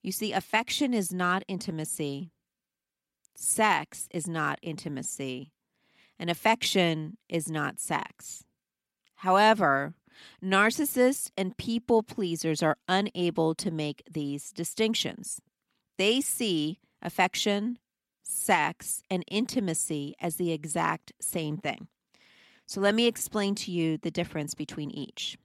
You see, affection is not intimacy, sex is not intimacy, and affection is not sex. However, Narcissists and people pleasers are unable to make these distinctions. They see affection, sex, and intimacy as the exact same thing. So let me explain to you the difference between each.